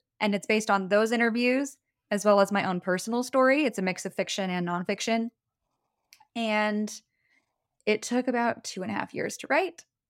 And it's based on those interviews, as well as my own personal story. It's a mix of fiction and nonfiction. And it took about two and a half years to write.